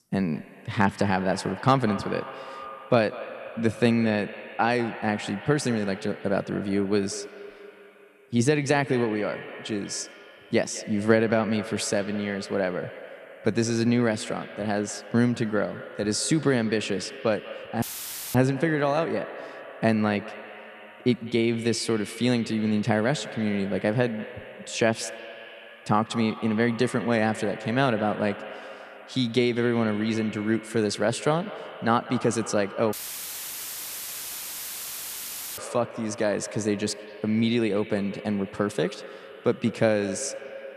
and have to have that sort of confidence with it. But the thing that I actually personally really liked about the review was he said exactly what we are, which is yes, you've read about me for seven years, whatever, but this is a new restaurant that has room to grow, that is super ambitious, but hasn't figured it all out yet. And like it gave this sort of feeling to even the entire restaurant community. Like I've had chefs talk to me in a very different way after that came out about like, he gave everyone a reason to root for this restaurant, not because it's like, oh, fuck these guys, because they just immediately opened and were perfect, but because